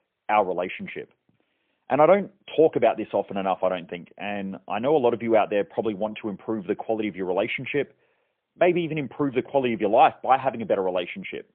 our relationship. And I don't talk about this often enough, I don't think. And I know a lot of you out there probably want to improve the quality of your relationship, maybe even improve the quality of your life by having a better relationship.